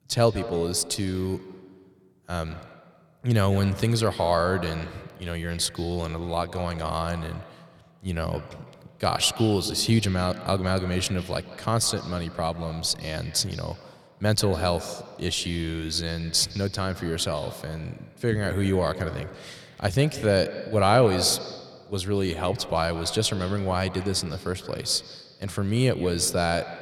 tell people is to um, you know, when things are hard and, you know, you're in school and a lot going on and, you know, Gosh, school is this huge amount amalgamation of like constant money problems and you know, mental health issues and no time for yourself and figuring out who you are kind of thing. I think that what I always was really helped by was just remembering why I did this in the first place. And for me, it was that